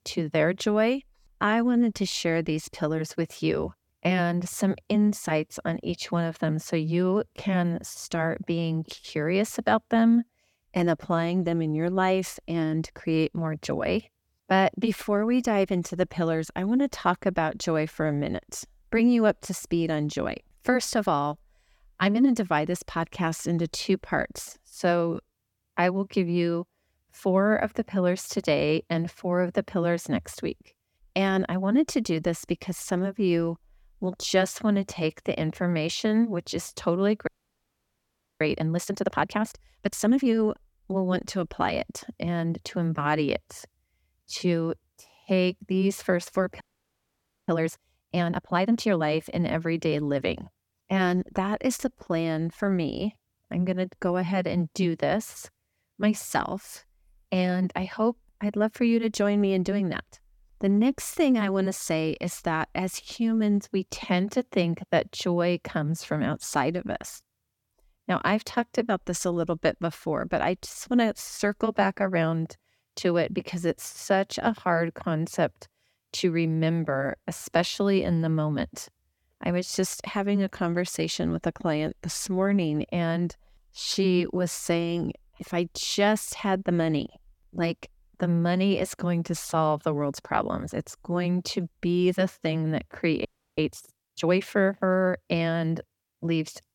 to their joy, I wanted to share these pillars with you. And some insights on each one of them so you can start being curious about them and applying them in your life and create more joy. But before we dive into the pillars, I want to talk about joy for a minute, bring you up to speed on joy. First of all, I'm going to divide this podcast into two parts. So I will give you four of the pillars today and four of the pillars next week. And I wanted to do this because some of you, Will just want to take the information, which is totally great, and listen to the podcast. But some of you will want to apply it and to embody it, to take these first four pillars and apply them to your life in everyday living. And that is the plan for me. I'm going to go ahead and do this myself. And I hope I'd love for you to join me in doing that. The next thing I want to say is that as humans, we tend to think that joy comes from outside of us. Now, I've talked about this a little bit before, but I just want to circle back around to it because it's such a hard concept to remember, especially in the moment. I was just having a conversation with a client this morning, and she was saying, If I just had the money, like, the money is going to solve the world's problems. It's going to be the thing that creates joy for her and leaves